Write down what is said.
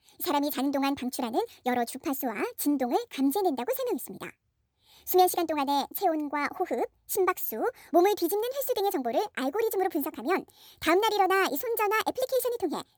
사람이 자는 동안 방출하는 여러 주파수와 진동을 감지낸다고 해 설명했습니다. 수면 시간 동안의 체온과 호흡, 심박수, 몸을 뒤집는 횟수 등의 정보를 알고리즘으로 분석하면 다음날 일어나 이 손전화 애플리케이션을 통해